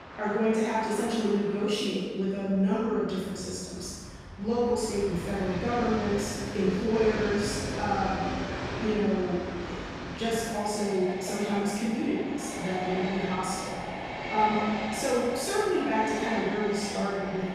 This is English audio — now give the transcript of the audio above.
are going to have to essentially negotiate with a number of different systems local state and federal governments employers um, you know just also sometimes communities that may be hostile um, so circling back to kind of where we started with